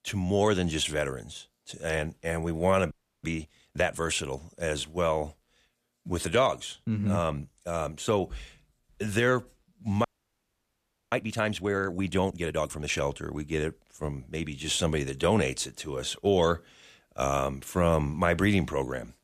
to more than just veterans. To, and, and we want to be that versatile as well with the dogs. Mm-hmm. Um, um, so there might be times where we don't get a dog from the shelter. We get it from maybe just somebody that donates it to us or um, from my breeding program